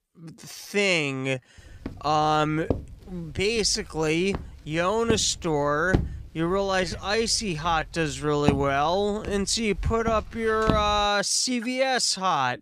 thing um Basically, you own a store, you realize Icy Hot does really well, and so you put up your uh, CVS Hot,